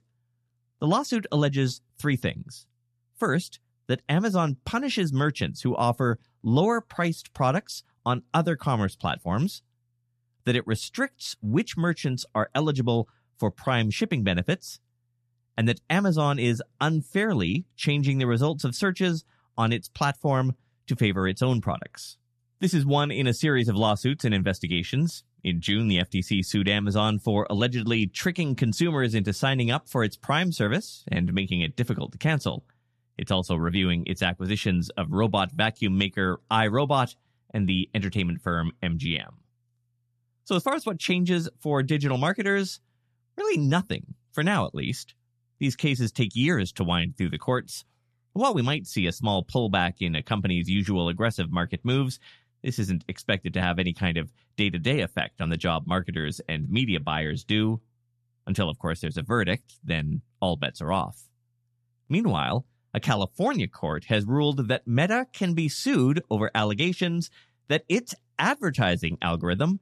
The lawsuit alleges three things. First, that Amazon punishes merchants who offer lower priced products on other commerce platforms, that it restricts which merchants are eligible for prime shipping benefits, and that Amazon is unfairly changing the results of searches on its platform to favor its own products. This is one in a series of lawsuits and investigations. In June, the FTC sued Amazon for allegedly tricking consumers into signing up for its Prime service and making it difficult to cancel. It's also reviewing its acquisitions of robot vacuum maker iRobot and the entertainment firm MGM. So, as far as what changes for digital marketers, really nothing, for now at least. These cases take years to wind through the courts. But while we might see a small pullback in a company's usual aggressive market moves, this isn't expected to have any kind of day to day effect on the job marketers and media buyers do. Until, of course, there's a verdict, then all bets are off. Meanwhile, a California court has ruled that Meta can be sued over allegations that its advertising algorithm